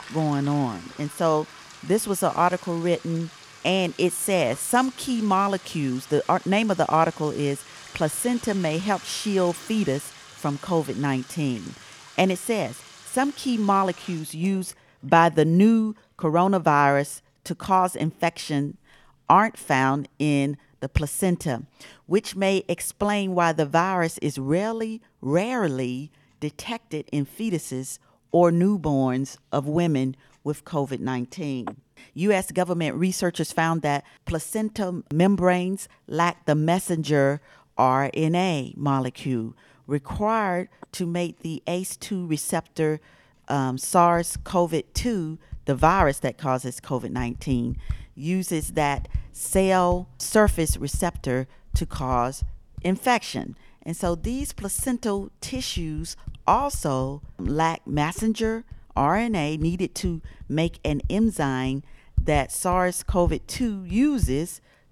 going on? And so, this was an article written, and it says some key molecules. The ar- name of the article is Placenta May Help Shield Fetus from COVID 19. And it says some key molecules used by the new coronavirus to cause infection. Aren't found in the placenta, which may explain why the virus is rarely, rarely detected in fetuses or newborns of women with COVID-19. U.S. government researchers found that placenta membranes lack the messenger RNA molecule required to make the ACE2 receptor, um, SARS-CoV-2. The virus that causes COVID 19 uses that cell surface receptor to cause infection. And so these placental tissues also lack messenger RNA needed to make an enzyme that SARS CoV 2 uses